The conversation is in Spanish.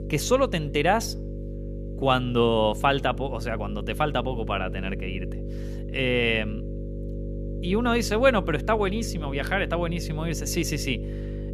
que solo te enterás cuando, falta po- o sea, cuando te falta poco para tener que irte. Eh, y uno dice: Bueno, pero está buenísimo viajar, está buenísimo irse. Sí, sí, sí.